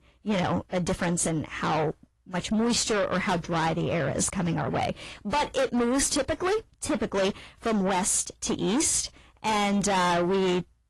you know, a difference in how much moisture or how dry the air is coming our way. But it moves typically, typically from west to east, and uh, we